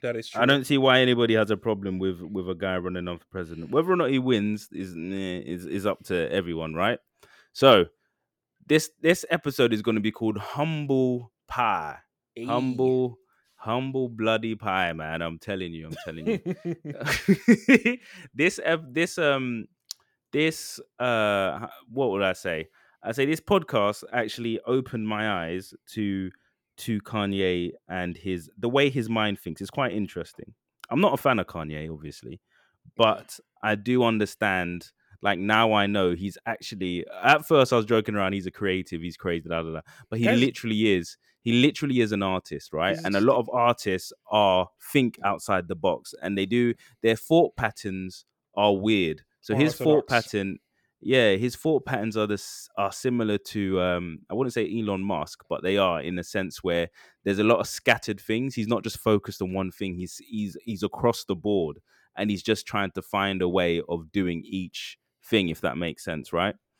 That is true. I don't see why anybody has a problem with, with a guy running for president. Whether or not he wins is is, is up to everyone, right? So this this episode is going to be called "Humble Pie," hey. humble, humble bloody pie, man. I'm telling you. I'm telling you. this this um this uh what would I say? I say this podcast actually opened my eyes to, to Kanye and his the way his mind thinks is quite interesting. I'm not a fan of Kanye, obviously, but I do understand. Like now I know he's actually. At first I was joking around. He's a creative. He's crazy. Blah, blah, blah, but he yes. literally is. He literally is an artist, right? Yes. And a lot of artists are think outside the box and they do their thought patterns are weird. So Orthodox. his thought pattern. Yeah, his thought patterns are this, are similar to um, I wouldn't say Elon Musk, but they are in a sense where there's a lot of scattered things. He's not just focused on one thing. He's he's he's across the board, and he's just trying to find a way of doing each thing, if that makes sense, right?